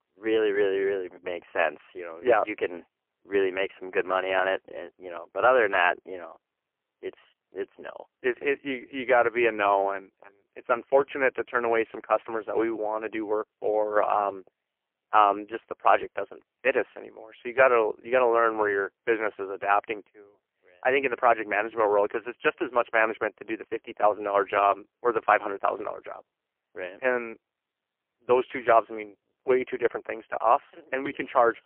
really, really, really makes sense. You know, yeah. you can really make some good money on it. And, you know, but other than that, you know, it's it's no. Is it, you, you gotta be a no and, and it's unfortunate to turn away some customers that we want to do work for. Um um just the project doesn't fit us anymore. So you gotta you gotta learn where your business is adapting to. I think in the project management world, because it's just as much management to do the $50,000 job or the $500,000 job. Right. And those two jobs mean way two different things to us. And we yeah. can charge